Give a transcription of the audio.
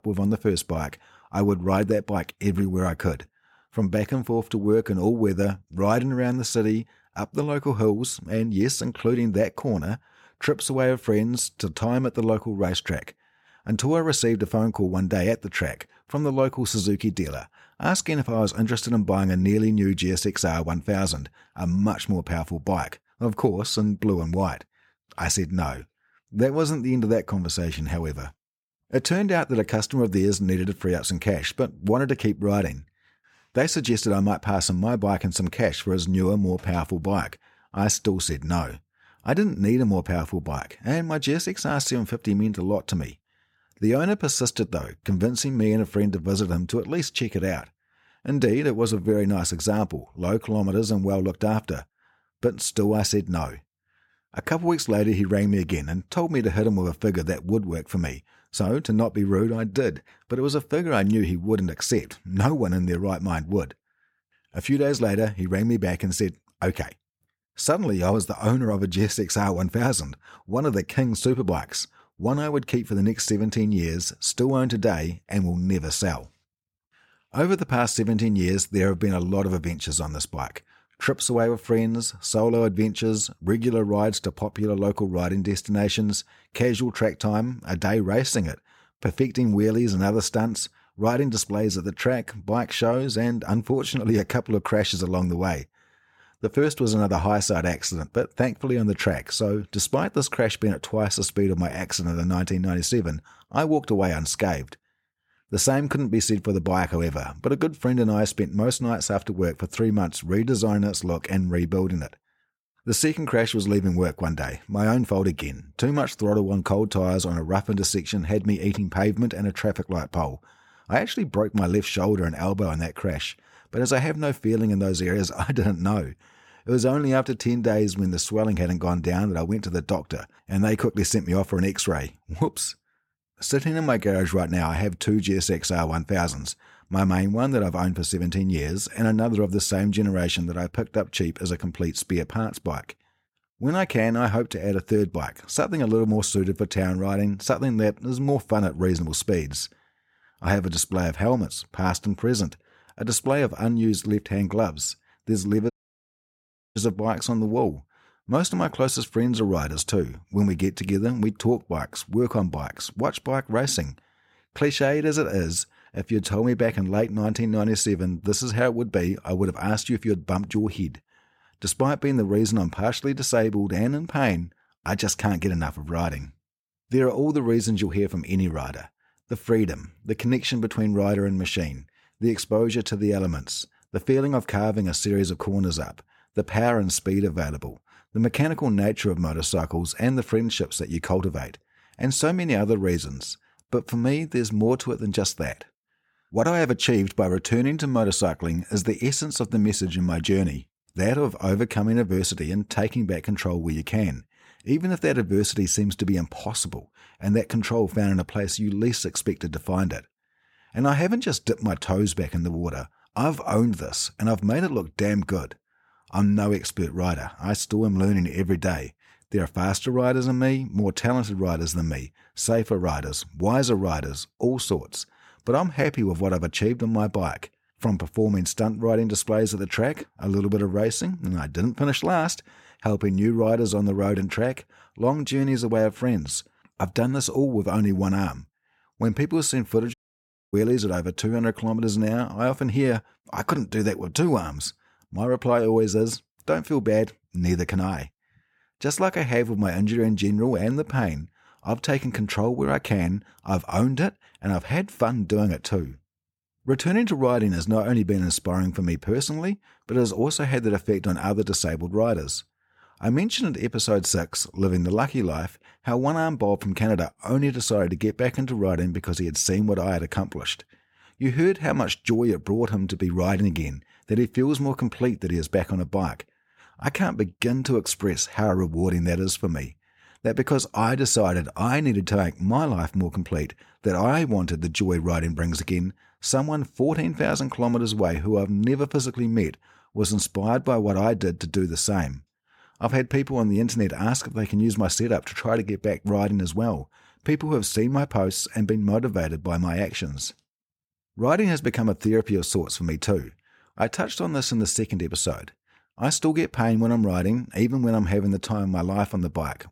with on the first bike, I would ride that bike everywhere I could. From back and forth to work in all weather, riding around the city, up the local hills, and yes, including that corner, trips away with friends, to time at the local racetrack, until I received a phone call one day at the track from the local Suzuki dealer asking if I was interested in buying a nearly new GSXR 1000 a much more powerful bike, of course, in blue and white. I said no. That wasn't the end of that conversation, however. It turned out that a customer of theirs needed to free up some cash but wanted to keep riding. They suggested I might pass him my bike and some cash for his newer, more powerful bike. I still said no. I didn't need a more powerful bike and my GSX R750 meant a lot to me. The owner persisted though, convincing me and a friend to visit him to at least check it out. Indeed, it was a very nice example, low kilometres and well looked after. But still I said no. A couple of weeks later he rang me again and told me to hit him with a figure that would work for me. So, to not be rude, I did, but it was a figure I knew he wouldn't accept. No one in their right mind would. A few days later he rang me back and said, OK. Suddenly I was the owner of a GSX-R1000, one of the king's superbikes. One I would keep for the next 17 years, still own today, and will never sell. Over the past 17 years, there have been a lot of adventures on this bike trips away with friends, solo adventures, regular rides to popular local riding destinations, casual track time, a day racing it, perfecting wheelies and other stunts, riding displays at the track, bike shows, and unfortunately, a couple of crashes along the way. The first was another high side accident, but thankfully on the track, so despite this crash being at twice the speed of my accident in 1997, I walked away unscathed. The same couldn't be said for the bike, however, but a good friend and I spent most nights after work for three months redesigning its look and rebuilding it. The second crash was leaving work one day, my own fault again. Too much throttle on cold tyres on a rough intersection had me eating pavement and a traffic light pole. I actually broke my left shoulder and elbow in that crash, but as I have no feeling in those areas, I didn't know. It was only after 10 days when the swelling hadn't gone down that I went to the doctor and they quickly sent me off for an x-ray. Whoops. Sitting in my garage right now, I have two GSXR 1000s. My main one that I've owned for 17 years and another of the same generation that I picked up cheap as a complete spare parts bike. When I can, I hope to add a third bike, something a little more suited for town riding, something that's more fun at reasonable speeds. I have a display of helmets, past and present. A display of unused left-hand gloves there's levers pictures of bikes on the wall most of my closest friends are riders too when we get together we talk bikes work on bikes watch bike racing cliched as it is if you'd told me back in late 1997 this is how it would be i would have asked you if you had bumped your head. despite being the reason i'm partially disabled and in pain i just can't get enough of riding there are all the reasons you'll hear from any rider the freedom the connection between rider and machine the exposure to the elements. The feeling of carving a series of corners up, the power and speed available, the mechanical nature of motorcycles and the friendships that you cultivate, and so many other reasons. But for me, there's more to it than just that. What I have achieved by returning to motorcycling is the essence of the message in my journey that of overcoming adversity and taking back control where you can, even if that adversity seems to be impossible and that control found in a place you least expected to find it. And I haven't just dipped my toes back in the water. I've owned this and I've made it look damn good. I'm no expert rider. I still am learning every day. There are faster riders than me, more talented riders than me, safer riders, wiser riders, all sorts. But I'm happy with what I've achieved on my bike. From performing stunt riding displays at the track, a little bit of racing, and I didn't finish last, helping new riders on the road and track, long journeys away of friends. I've done this all with only one arm. When people have seen footage wheelies at over 200km an hour, I often hear, I couldn't do that with two arms. My reply always is, don't feel bad, neither can I. Just like I have with my injury in general and the pain, I've taken control where I can, I've owned it, and I've had fun doing it too. Returning to riding has not only been inspiring for me personally, but it has also had that effect on other disabled riders. I mentioned in episode 6, Living the Lucky Life, how one armed Bob from Canada only decided to get back into riding because he had seen what I had accomplished. You heard how much joy it brought him to be riding again, that he feels more complete that he is back on a bike. I can't begin to express how rewarding that is for me. That because I decided I needed to make my life more complete, that I wanted the joy riding brings again, someone 14,000 kilometers away who I've never physically met was inspired by what I did to do the same. I've had people on the internet ask if they can use my setup to try to get back riding as well. People who have seen my posts and been motivated by my actions. Riding has become a therapy of sorts for me too. I touched on this in the second episode. I still get pain when I'm riding, even when I'm having the time of my life on the bike.